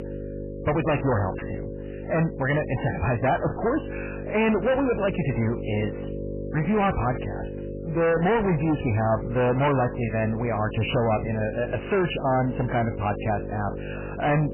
but we'd like your help too and we're going to incentivize that of course and what we would like you to do is Review our podcasts. The more reviews we have, the more likely then we are to show up in a, a search on some kind of podcast app and